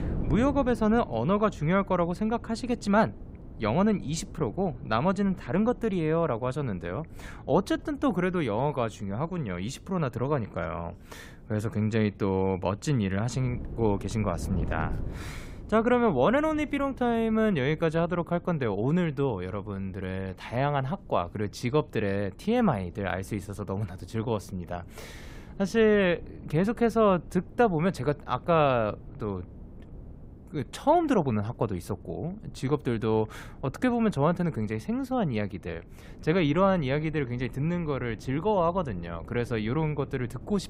무역업에서는 언어가 중요할 거라고 생각하시겠지만, 영어는 20%고, 나머지는 다른 것들이에요. 라고 하셨는데요. 어쨌든 또 그래도 영어가 중요하군요. 20%나 들어가니까요. 그래서 굉장히 또 멋진 일을 하시고 계신 것 같습니다. 자, 그러면 원앤온이 피롱 타임은 여기까지 하도록 할 건데요. 오늘도 여러분들의 다양한 학과 그리고 직업들의 TMI들 알수 있어서 너무나도 즐거웠습니다. 사실 계속해서 듣다 보면 제가 아까도 그, 처음 들어보는 학과도 있었고, 직업들도 어떻게 보면 저한테는 굉장히 생소한 이야기들. 제가 이러한 이야기들을 굉장히 듣는 거를 즐거워하거든요. 그래서 이런 것들을 듣고